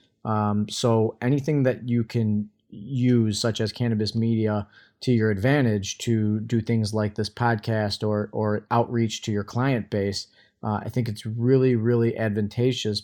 so anything that you can use, such as cannabis media, to your advantage to do things like this podcast or or outreach to your client base, uh, I think it's really really advantageous